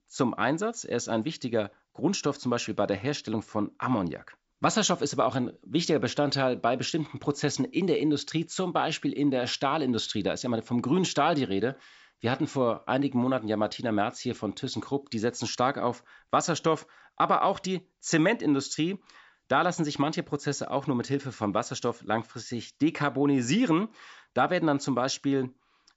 zum Einsatz. Er ist ein wichtiger Grundstoff, zum Beispiel bei der Herstellung von Ammoniak. Wasserstoff ist aber auch ein wichtiger Bestandteil bei bestimmten Prozessen in der Industrie, zum Beispiel in der Stahlindustrie. Da ist ja mal vom grünen Stahl die Rede. Wir hatten vor einigen Monaten ja Martina Merz hier von ThyssenKrupp. Die setzen stark auf Wasserstoff, aber auch die Zementindustrie. Da lassen sich manche Prozesse auch nur mit Hilfe von Wasserstoff langfristig dekarbonisieren. Da werden dann zum Beispiel